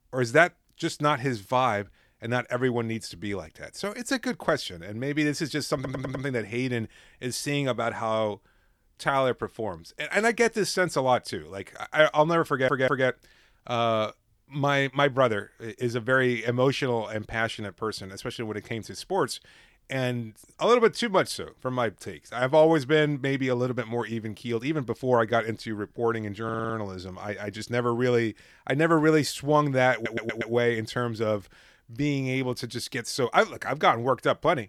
or is that just not his vibe? And not everyone needs to be like that. So it's a good question, and maybe this is just something that Hayden is seeing about how Tyler performs. And I get this sense a lot too. Like I'll never forget, uh, my my brother is a very emotional and passionate person, especially when it came to sports. And a little bit too much, so from my takes. I've always been maybe a little bit more even keeled, even before I got into reporting and journalism. I, I just never really, I never really swung that way in terms of being able to just get so. I, look, I've gotten worked up plenty.